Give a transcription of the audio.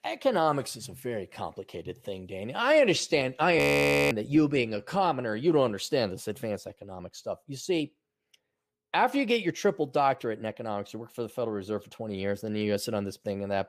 economics is a very complicated thing. Daniel, I understand. I understand that you being a commoner, you don't understand this advanced economic stuff. You see, after you get your triple doctorate in economics, you work for the Federal Reserve for twenty years, then you go sit on this thing and that